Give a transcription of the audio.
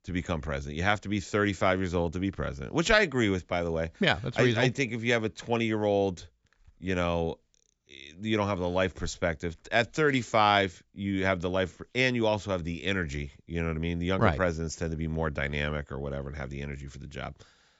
to become president you have to be 35 years old to be president which i agree with by the way yeah that's i, reason- I think if you have a 20 year old you know you don't have the life perspective at 35 you have the life and you also have the energy you know what i mean the younger right. presidents tend to be more dynamic or whatever and have the energy for the job